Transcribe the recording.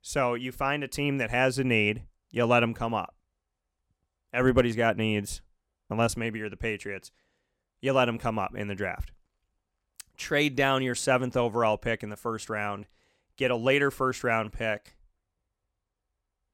So, you find a team that has a need, you let them come up. Everybody's got needs, unless maybe you're the Patriots. You let them come up in the draft. Trade down your seventh overall pick in the first round, get a later first round pick